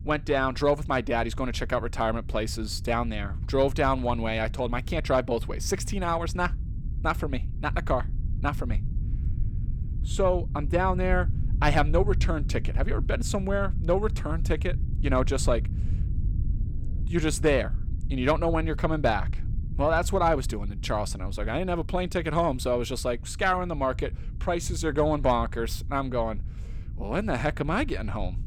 Went down, drove with my dad. He's going to check out retirement places down there. Drove down one way. I told him I can't drive both ways. Sixteen hours? Nah, not for me. Not in a car. Not for me. So I'm down there. I have no return ticket. Have you ever been somewhere? No return ticket. You know, just like you're just there and you don't know when you're coming back. Well, that's what I was doing in Charleston. I was like, I didn't have a plane ticket home, so I was just like scouring the market. Prices are going bonkers, and I'm going, well, when the heck am I getting home?